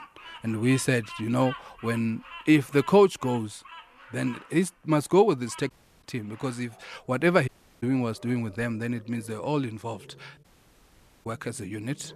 and we said you know when if the coach goes then he must go with his technical team because if whatever he doing was doing with them then it means they're all involved work as a unit uh,